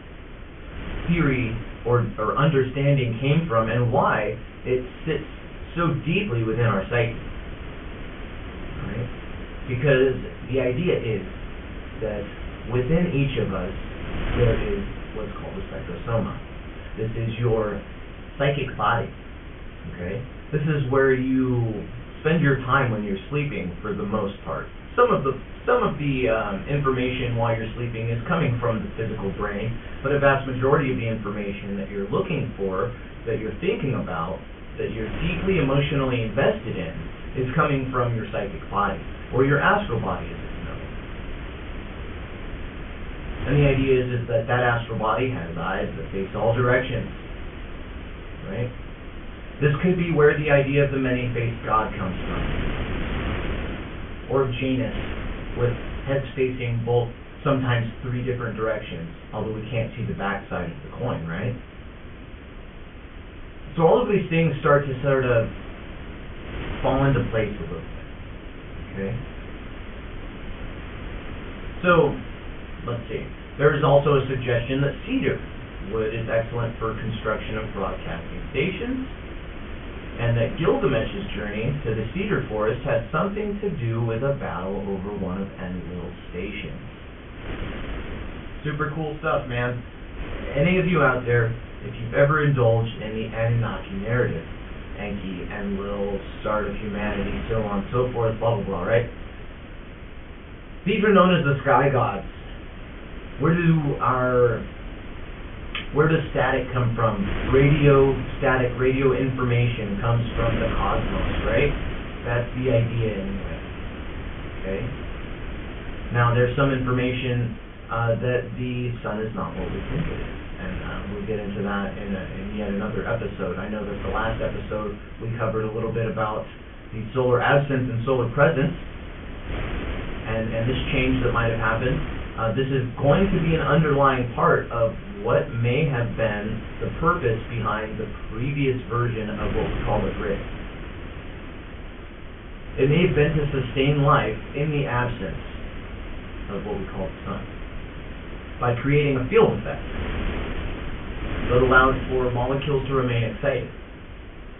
theory or, or understanding came from, and why it sits so deeply within our psyche. Right? Because the idea is that within each of us, there is what's called a psychosoma. This is your psychic body, okay? this is where you spend your time when you're sleeping for the most part some of the some of the um, information while you're sleeping is coming from the physical brain but a vast majority of the information that you're looking for that you're thinking about that you're deeply emotionally invested in is coming from your psychic body or your astral body as it's known and the idea is is that that astral body has eyes that face all directions right this could be where the idea of the many faced god comes from. Or of Janus with heads facing both, sometimes three different directions, although we can't see the backside of the coin, right? So all of these things start to sort of fall into place a little bit. Okay? So let's see. There is also a suggestion that cedar wood is excellent for construction of broadcasting stations. And that Gilgamesh's journey to the Cedar Forest had something to do with a battle over one of Enlil's stations. Super cool stuff, man. Any of you out there, if you've ever indulged in the Anunnaki narrative Enki, Enlil, start of humanity, so on, so forth, blah, blah, blah, right? These are known as the Sky Gods. Where do our. Where does static come from? Radio, static radio information comes from the cosmos, right? That's the idea anyway. okay? Now there's some information uh, that the sun is not what we think it is. And uh, we'll get into that in a, in yet another episode. I know that the last episode we covered a little bit about the solar absence and solar presence and and this change that might have happened. Uh, this is going to be an underlying part of what may have been the purpose behind the previous version of what we call the grid. It may have been to sustain life in the absence of what we call the sun by creating a field effect that allowed for molecules to remain excited.